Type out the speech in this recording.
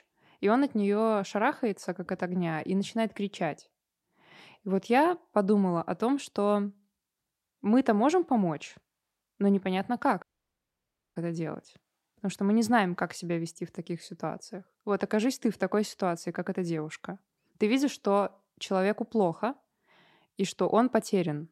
И он от нее шарахается, как от огня, и начинает кричать. И вот я подумала о том, что мы-то можем помочь. Но непонятно, как это делать. Потому что мы не знаем, как себя вести в таких ситуациях. Вот окажись ты в такой ситуации, как эта девушка. Ты видишь, что человеку плохо, и что он потерян.